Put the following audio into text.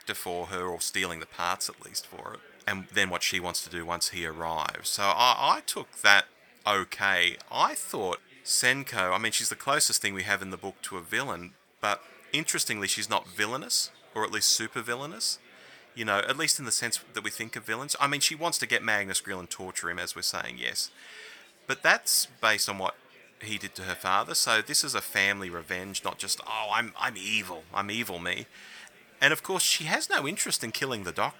for her, or stealing the parts at least for it. And then what she wants to do once he arrives. So I, I took that okay. I thought Senko, I mean, she's the closest thing we have in the book to a villain. Interestingly she's not villainous or at least super villainous you know at least in the sense that we think of villains I mean she wants to get Magnus Grill and torture him as we're saying yes but that's based on what he did to her father so this is a family revenge not just oh I'm I'm evil I'm evil me and of course she has no interest in killing the